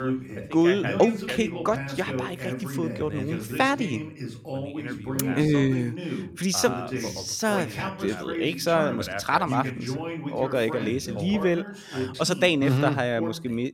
Gået God, okay godt Jeg har bare ikke rigtig fået gjort nogen færdige mm. øh, Fordi så, så Jeg ved ikke så er jeg måske træt om aftenen Så overgår jeg ikke at læse alligevel Og så dagen efter har jeg måske